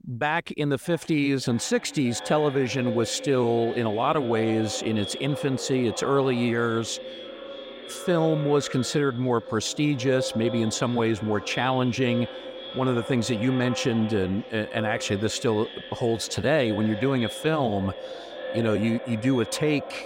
back in the '50s and '60s, television was still, in a lot of ways, in its infancy, its early years. Film was considered more prestigious, maybe in some ways more challenging. One of the things that you mentioned, and and actually this still holds today, when you're doing a film. You know, you, you do a take,